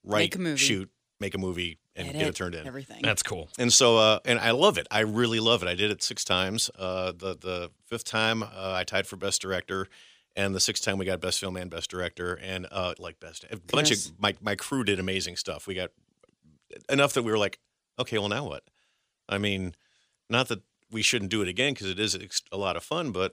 write, make movie, shoot, make a movie, and edit, get it turned in. Everything. That's cool. And so, uh, and I love it. I really love it. I did it six times. Uh, the the fifth time, uh, I tied for best director, and the sixth time, we got best film and best director, and uh, like best a of bunch course. of my, my crew did amazing stuff. We got enough that we were like, okay, well now what? I mean, not that. We shouldn't do it again because it is a lot of fun. But